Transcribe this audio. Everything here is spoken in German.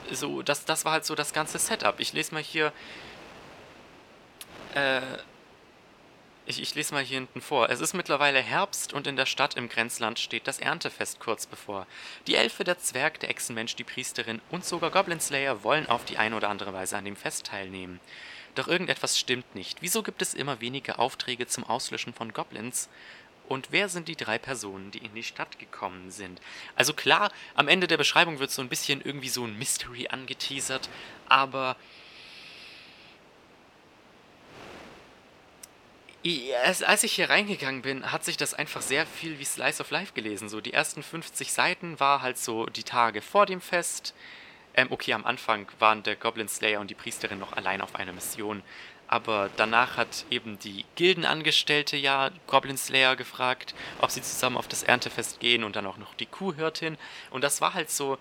so, das, das war halt so das ganze Setup. Ich lese mal hier. Äh. Ich, ich lese mal hier hinten vor. Es ist mittlerweile Herbst und in der Stadt im Grenzland steht das Erntefest kurz bevor. Die Elfe, der Zwerg, der Echsenmensch, die Priesterin und sogar Goblin Slayer wollen auf die eine oder andere Weise an dem Fest teilnehmen. Doch irgendetwas stimmt nicht. Wieso gibt es immer wenige Aufträge zum Auslöschen von Goblins? Und wer sind die drei Personen, die in die Stadt gekommen sind? Also, klar, am Ende der Beschreibung wird so ein bisschen irgendwie so ein Mystery angeteasert, aber. Als ich hier reingegangen bin, hat sich das einfach sehr viel wie Slice of Life gelesen. So, die ersten 50 Seiten waren halt so die Tage vor dem Fest. Ähm, okay, am Anfang waren der Goblin Slayer und die Priesterin noch allein auf einer Mission. Aber danach hat eben die Gildenangestellte ja Goblin Slayer gefragt, ob sie zusammen auf das Erntefest gehen und dann auch noch die Kuh hört hin. Und das war halt so